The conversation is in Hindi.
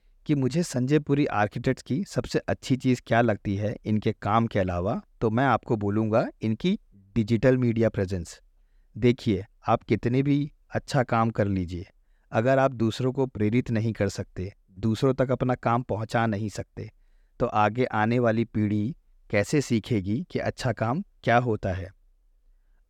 कि मुझे संजयपुरी आर्किटेक्ट्स की सबसे अच्छी चीज़ क्या लगती है इनके काम के अलावा तो मैं आपको बोलूँगा इनकी डिजिटल मीडिया प्रेजेंस देखिए आप कितने भी अच्छा काम कर लीजिए अगर आप दूसरों को प्रेरित नहीं कर सकते दूसरों तक अपना काम पहुँचा नहीं सकते तो आगे आने वाली पीढ़ी कैसे सीखेगी कि अच्छा काम क्या होता है